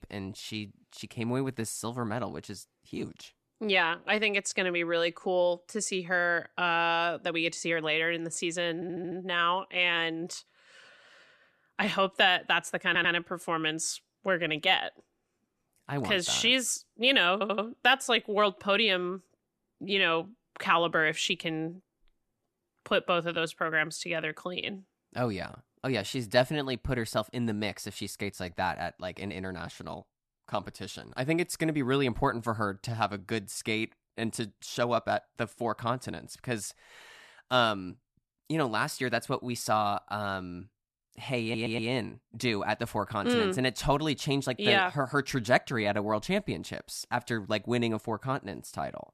and she she came away with this silver medal which is huge yeah i think it's going to be really cool to see her uh that we get to see her later in the season now and I hope that that's the kind of performance we're going to get. I want Cause that. Cuz she's, you know, that's like world podium, you know, caliber if she can put both of those programs together clean. Oh yeah. Oh yeah, she's definitely put herself in the mix if she skates like that at like an international competition. I think it's going to be really important for her to have a good skate and to show up at the four continents because um you know, last year that's what we saw um hey-in do at the four continents mm. and it totally changed like the, yeah. her, her trajectory at a world championships after like winning a four continents title